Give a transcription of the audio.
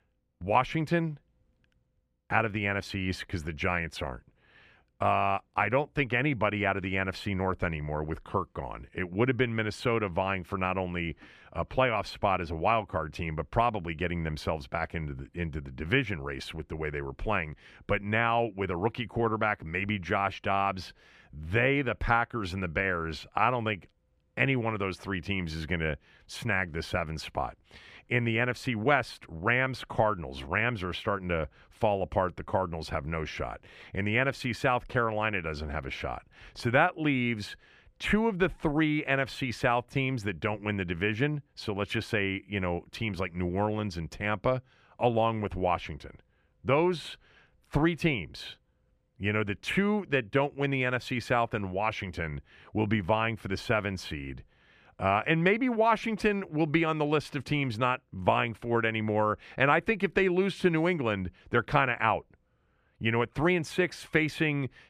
Washington out of the NFC East because the Giants aren't. Uh, I don't think anybody out of the NFC North anymore with Kirk gone. It would have been Minnesota vying for not only a playoff spot as a wild card team, but probably getting themselves back into the into the division race with the way they were playing. But now with a rookie quarterback, maybe Josh Dobbs, they, the Packers and the Bears. I don't think. Any one of those three teams is going to snag the seven spot. In the NFC West, Rams, Cardinals. Rams are starting to fall apart. The Cardinals have no shot. In the NFC South, Carolina doesn't have a shot. So that leaves two of the three NFC South teams that don't win the division. So let's just say, you know, teams like New Orleans and Tampa, along with Washington. Those three teams you know the two that don't win the nfc south and washington will be vying for the seven seed uh, and maybe washington will be on the list of teams not vying for it anymore and i think if they lose to new england they're kind of out you know at three and six facing